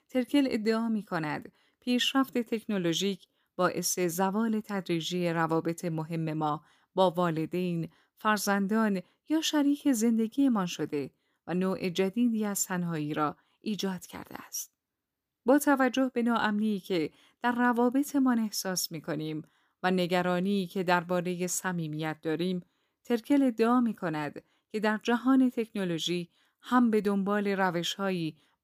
ترکل ادعا می کند پیشرفت تکنولوژیک باعث زوال تدریجی روابط مهم ما با والدین، فرزندان یا شریک زندگیمان شده و نوع جدیدی از تنهایی را ایجاد کرده است. با توجه به ناامنی که در روابطمان احساس میکنیم و نگرانی که درباره باره داریم، ترکل ادعا می کند که در جهان تکنولوژی هم به دنبال روشهایی